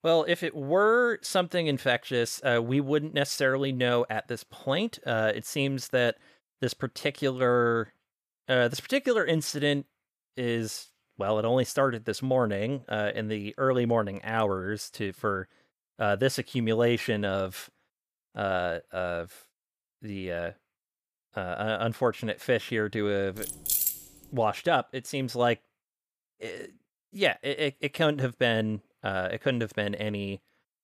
Well, if it were something infectious, uh, we wouldn't necessarily know at this point. Uh, it seems that this particular, uh, this particular incident is well. It only started this morning uh, in the early morning hours to for uh, this accumulation of, uh, of. The uh, uh, unfortunate fish here to have washed up. It seems like, it, yeah, it, it couldn't have been. Uh, it couldn't have been any